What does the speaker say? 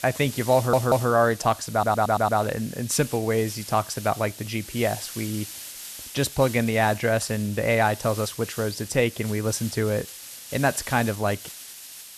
I think Yuval Harari talks about it in, in simple ways. He talks about like the GPS. We just plug in the address and the AI tells us which roads to take and we listen to it. And that's kind of like